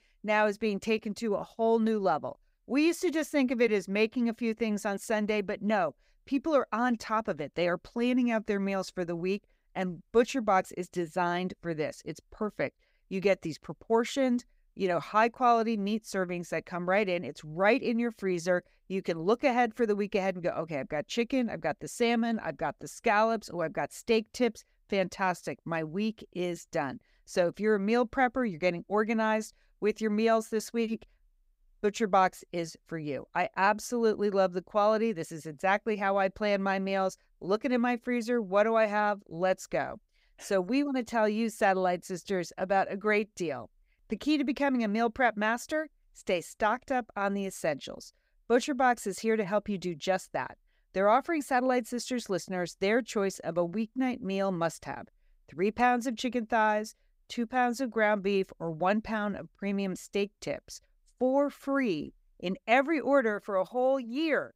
now is being taken to a whole new level. We used to just think of it as making a few things on Sunday, but no, people are on top of it. They are planning out their meals for the week, and Butcher Box is designed for this. It's perfect. You get these proportioned. You know, high quality meat servings that come right in. It's right in your freezer. You can look ahead for the week ahead and go, okay, I've got chicken, I've got the salmon, I've got the scallops, oh, I've got steak tips. Fantastic. My week is done. So if you're a meal prepper, you're getting organized with your meals this week, Butcher Box is for you. I absolutely love the quality. This is exactly how I plan my meals. Looking in my freezer, what do I have? Let's go. So we want to tell you, Satellite Sisters, about a great deal. The key to becoming a meal prep master? Stay stocked up on the essentials. ButcherBox is here to help you do just that. They're offering Satellite Sisters listeners their choice of a weeknight meal must-have: 3 pounds of chicken thighs, 2 pounds of ground beef, or 1 pound of premium steak tips, for free in every order for a whole year,